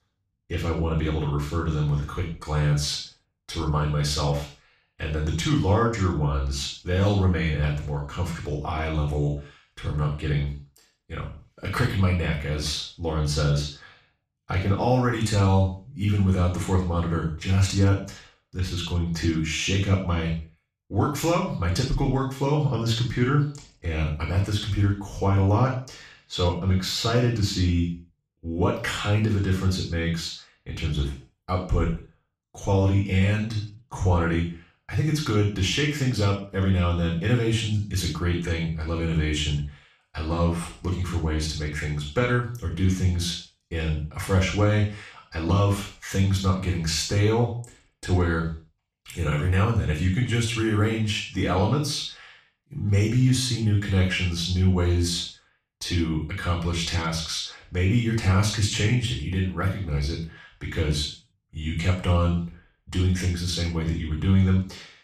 if i want to be able to refer to them with a quick glance to remind myself and then the two larger ones they'll remain at the more comfortable eye level to where i'm not getting you know a crick in my neck as lauren says i can already tell even without the fourth monitor just yet this is going to shake up my workflow my typical workflow on this computer And I'm at this computer quite a lot. So I'm excited to see what kind of a difference it makes in terms of output, quality, and quantity. I think it's good to shake things up every now and then. Innovation is a great thing. I love innovation. I love looking for ways to make things better or do things in a fresh way. I love things not getting stale to where, you know, every now and then, if you can just rearrange the elements. Maybe you see new connections, new ways to accomplish tasks. Maybe your task has changed and you didn't recognize it because you kept on doing things the same way that you were doing them.